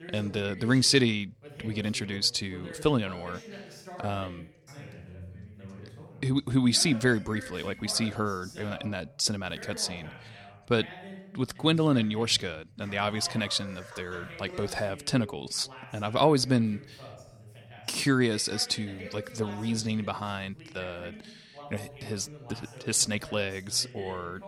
and the the ring city we get introduced to philonore um who, who we see very briefly like we see her in that, in that cinematic cutscene but with Gwendolyn and Yorshka, and the obvious connection of their, like, both have tentacles. And I've always been curious as to, like, the reasoning behind the, you know, his, his snake legs or